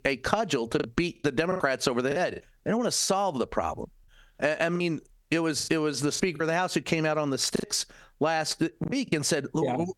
a cudgel to beat the democrats over the head they don't want to solve the problem i, I mean it was it was the Speaker of the House who came out on the sticks last week and said yeah.